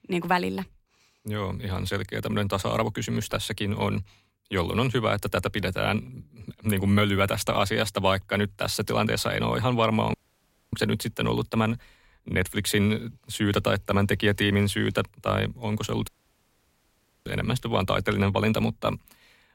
niinku välillä. Joo, ihan selkeä tämmöinen tasa-arvokysymys tässäkin on, jolloin on hyvä, että tätä pidetään niinku mölyä tästä asiasta, vaikka nyt tässä tilanteessa ei ole ihan varma, onko se nyt sitten ollut tämän Netflixin syytä tai tämän tekijätiimin syytä, tai onko se ollut enemmän taiteellinen valinta, mutta,